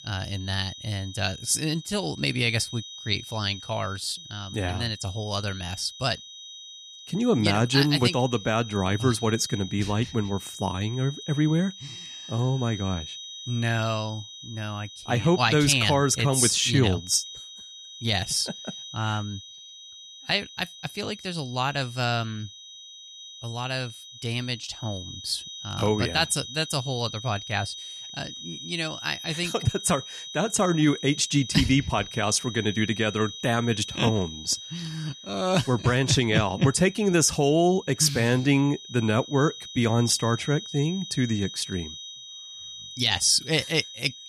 in that and uh, until maybe I guess we create flying cars um, yeah. and then it's a whole other mess. but can you imagine you know, I, I with think... all the bad drivers what it's gonna be like when we're flying everywhere? Oh my gosh. No, no, I can't. I hope well, those I cars come it's, with shields. You know, yes, I, um, I, I feel like there's a lot of, um a lot of damaged homes. Uh, oh but yeah, that's a that's a whole other podcast. Uh, you know, I, I think oh, that's our that's our new HGTV podcast we're going to do together. Damaged homes. uh, we're branching out. we're taking this whole expanding the network beyond Star Trek thing to the extreme. Yes, it, it, it,